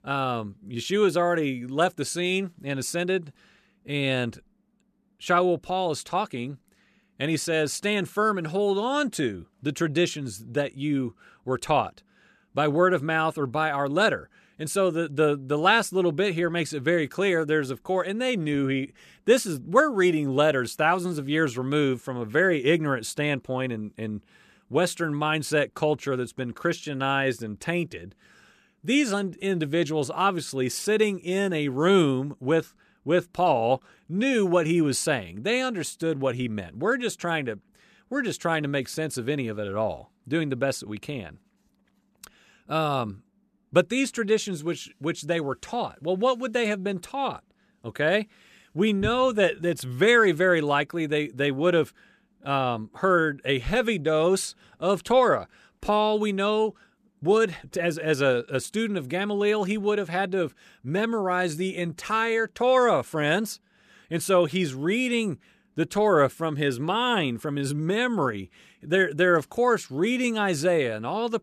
Yeshua has already left the scene and ascended, and Shaul Paul is talking, and he says, "Stand firm and hold on to the traditions that you were taught by word of mouth or by our letter." And so the the, the last little bit here makes it very clear. There's of course, and they knew he. This is we're reading letters thousands of years removed from a very ignorant standpoint and in, in Western mindset culture that's been Christianized and tainted. These individuals, obviously sitting in a room with with paul knew what he was saying they understood what he meant we're just trying to we're just trying to make sense of any of it at all doing the best that we can um, but these traditions which which they were taught well what would they have been taught okay we know that it's very very likely they they would have um, heard a heavy dose of torah paul we know would As, as a, a student of Gamaliel, he would have had to memorize the entire Torah, friends. And so he's reading the Torah from his mind, from his memory. They're, they're, of course, reading Isaiah and all the